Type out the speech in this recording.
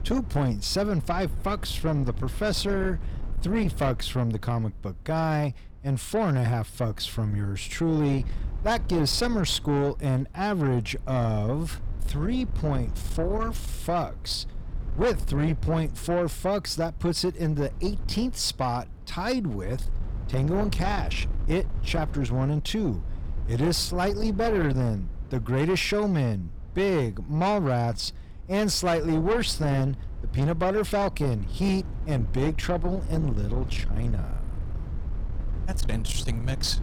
2.75 fucks from the professor 3 fucks from the comic book guy and 4.5 and fucks from yours truly that gives summer school an average of 3.4 fucks with 3.4 fucks that puts it in the 18th spot tied with tango and cash it chapters 1 and 2 it is slightly better than the greatest showman Big mall rats, and slightly worse than the peanut butter falcon, heat, and big trouble in little China. That's an interesting mix.